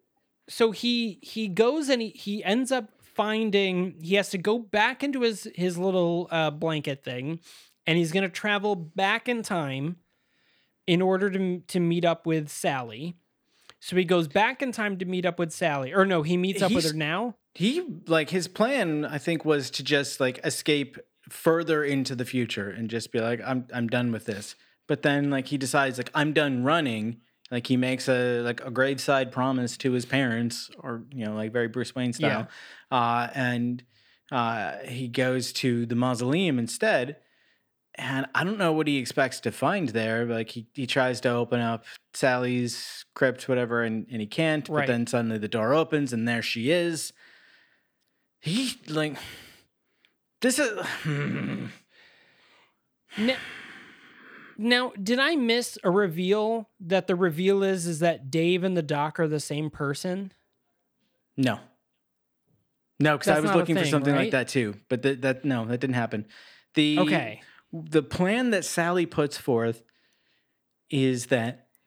so he he goes and he he ends up finding he has to go back into his his little uh blanket thing and he's going to travel back in time in order to to meet up with Sally. So he goes back in time to meet up with Sally. Or no, he meets up he's, with her now. He like his plan I think was to just like escape further into the future and just be like I'm I'm done with this. But then like he decides like I'm done running. Like he makes a like a graveside promise to his parents, or you know, like very Bruce Wayne style, yeah. uh, and uh, he goes to the mausoleum instead. And I don't know what he expects to find there. But like he, he tries to open up Sally's crypt, whatever, and, and he can't. Right. But then suddenly the door opens and there she is. He like this is. Hmm. N- now, did I miss a reveal? That the reveal is is that Dave and the Doc are the same person. No. No, because I was looking thing, for something right? like that too. But the, that no, that didn't happen. The, okay. The plan that Sally puts forth is that